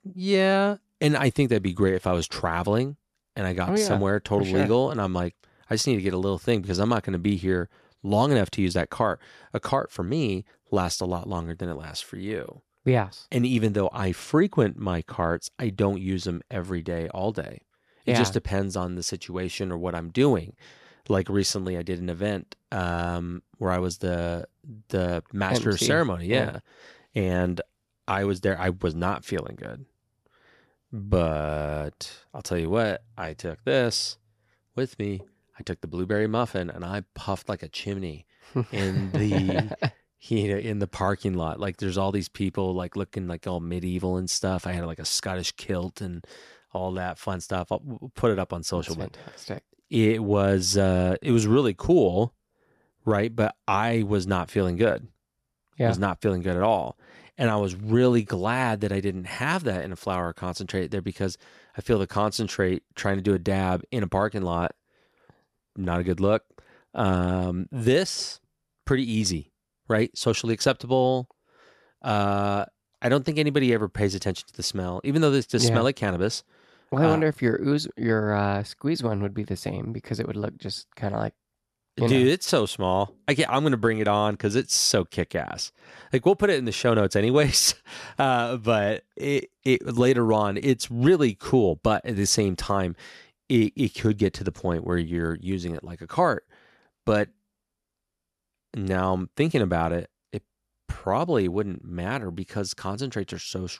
yeah. And I think that'd be great if I was traveling and I got oh, yeah. somewhere totally sure. legal. And I'm like, I just need to get a little thing because I'm not going to be here long enough to use that cart. A cart for me lasts a lot longer than it lasts for you. Yes. And even though I frequent my carts, I don't use them every day, all day. It yeah. just depends on the situation or what I'm doing. Like recently, I did an event um, where I was the the master of ceremony. Yeah. yeah, and I was there. I was not feeling good, but I'll tell you what. I took this with me. I took the blueberry muffin, and I puffed like a chimney in the. Here in the parking lot like there's all these people like looking like all medieval and stuff I had like a Scottish kilt and all that fun stuff I'll put it up on social media it was uh, it was really cool, right but I was not feeling good. Yeah. I was not feeling good at all and I was really glad that I didn't have that in a flower concentrate there because I feel the concentrate trying to do a dab in a parking lot. not a good look um this pretty easy. Right? Socially acceptable. Uh, I don't think anybody ever pays attention to the smell, even though it's the yeah. smell of like cannabis. Well, I uh, wonder if your ooze, your uh, squeeze one would be the same because it would look just kind of like. Dude, know. it's so small. I can't, I'm going to bring it on because it's so kick ass. Like, we'll put it in the show notes, anyways. Uh, but it, it later on, it's really cool. But at the same time, it, it could get to the point where you're using it like a cart. But now i'm thinking about it it probably wouldn't matter because concentrates are so